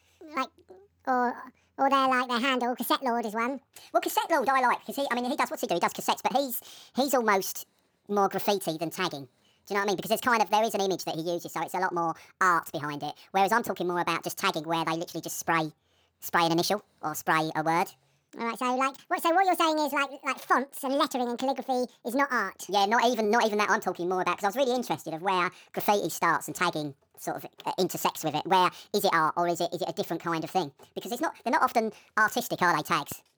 like or or their, like their handle. Cassette Lord is one well cassette Lord i like because he i mean he does what's does he do he does cassettes but he's he's almost more graffiti than tagging do you know what i mean because there's kind of there is an image that he uses so it's a lot more art behind it whereas i'm talking more about just tagging where they literally just spray spray an initial or spray a word all right so like what so what you're saying is like like fonts and lettering and calligraphy is not art. Yeah, not even not even that I'm talking more about because I was really interested of where graffiti starts and tagging sort of uh, intersects with it. Where is it art or is it is it a different kind of thing? Because it's not they're not often artistic are they tags?